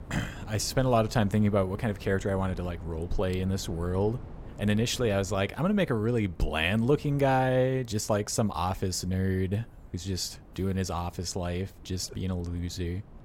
i spent a lot of time thinking about what kind of character i wanted to like role play in this world and initially i was like i'm gonna make a really bland looking guy just like some office nerd who's just doing his office life just being a loser